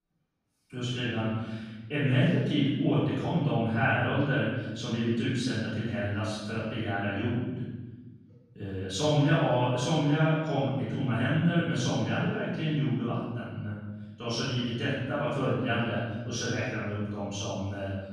Då skriver han, emellertid återkom de härolder som blivit utsända till Hellas för att begära jord. Somliga kom med tomma händer, men somliga hade verkligen jord och vatten. De som givit detta var följande, och så räknar han upp de som